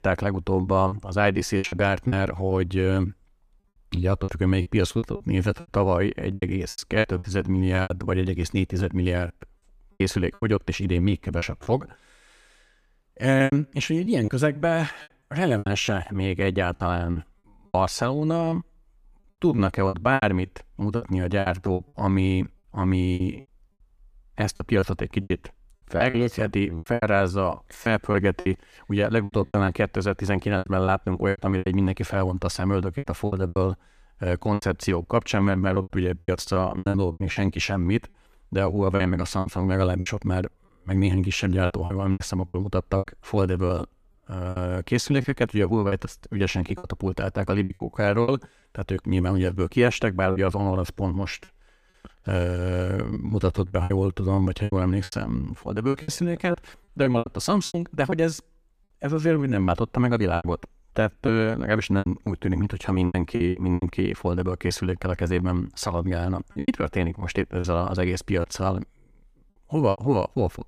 legutóbb az IDC és a Gartner, hogy így attól függően melyik piaszkutatót nézett, hogy tavaly 1,2 milliárd vagy 1,4 milliárd készülék fogyott, és idén még kevesebb fog. És hogy egy ilyen közegben releváns -e még egyáltalán Barcelona, tudnak-e ott bármit mutatni a gyártók, ami, ami ezt a piacot egy kicsit felgléthetni, felrázza, felpörgeti. Ugye legutóbb talán 2019-ben láttunk olyat, amire egy mindenki felvonta a szemöldökét a foldable koncepció kapcsán, mert ott ugye piacra nem dolgott még senki semmit, de a Huawei, meg a Samsung, meg a már meg néhány kisebb gyártó, ha jól emlékszem, akkor mutattak foldable készülékeket. Ugye a huawei ezt ügyesen kikatapultálták a libikókáról, tehát ők nyilván ugye ebből kiestek, bár ugye az Honor az pont most Uh, mutatott be, ha jól tudom, vagy ha jól emlékszem, foldable készüléket, de hogy maradt a Samsung, de hogy ez, ez azért úgy nem látotta meg a világot. Tehát uh, legalábbis nem úgy tűnik, mintha mindenki, mindenki foldable a kezében szaladgálna. Mi történik most itt ezzel az egész piacsal? Hova, hova, hova